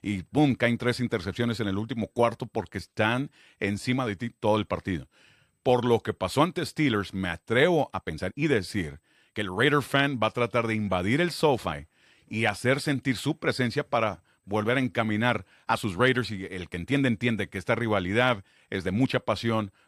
Y boom, caen tres intercepciones en el último cuarto porque están encima de ti todo el partido por lo que pasó ante Steelers, me atrevo a pensar y decir que el Raider fan va a tratar de invadir el SoFi y hacer sentir su presencia para volver a encaminar a sus Raiders y el que entiende entiende que esta rivalidad es de mucha pasión,